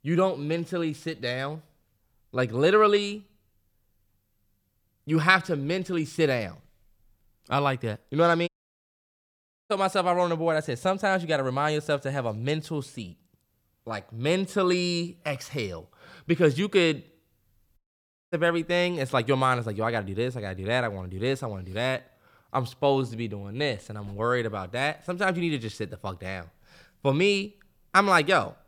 you don't mentally sit down? Like literally, you have to mentally sit down. I like that. You know what I mean? told myself, I wrote on the board. I said sometimes you gotta remind yourself to have a mental seat, like mentally exhale, because you could, midst of everything, it's like your mind is like yo, I gotta do this, I gotta do that, I wanna do this, I wanna do that. I'm supposed to be doing this, and I'm worried about that. Sometimes you need to just sit the fuck down. For me, I'm like yo,